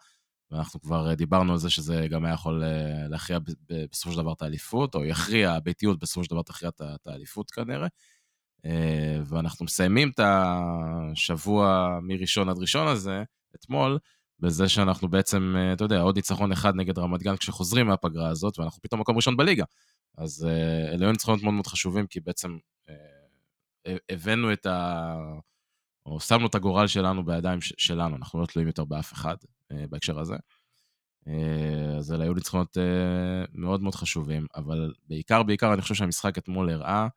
ואנחנו כבר דיברנו על זה שזה גם היה יכול להכריע ב- ב- בסופו של דבר את האליפות, או יכריע הביתיות ב- בסופו של דבר את האליפות כנראה. אה, ואנחנו מסיימים את השבוע מראשון עד ראשון הזה, אתמול, בזה שאנחנו בעצם, אתה יודע, עוד ניצחון אחד נגד רמת גן כשחוזרים מהפגרה הזאת, ואנחנו פתאום מקום ראשון בליגה. אז uh, אלה היו ניצחונות מאוד מאוד חשובים, כי בעצם uh, הבאנו את ה... או שמנו את הגורל שלנו בידיים שלנו, אנחנו לא תלויים יותר באף אחד uh, בהקשר הזה. Uh, אז אלה היו ניצחונות uh, מאוד מאוד חשובים, אבל בעיקר בעיקר אני חושב שהמשחק אתמול הראה